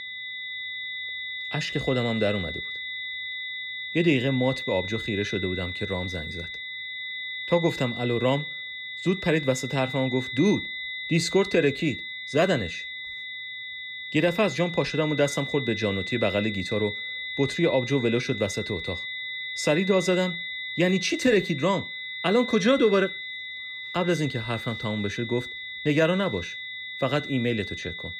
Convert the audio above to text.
اشک خودم هم در اومده بود یه دقیقه مات به آبجو خیره شده بودم که رام زنگ زد تا گفتم الو رام زود پرید وسط حرفم گفت دود دیسکورد ترکید زدنش یه دفعه از جان پاشدم و دستم خورد به جانوتی بغل گیتار و بطری آبجو ولو شد وسط اتاق سری داد زدم یعنی چی ترکید رام الان کجا دوباره قبل از اینکه حرفم تموم بشه گفت نگران نباش فقط ایمیل تو چک کن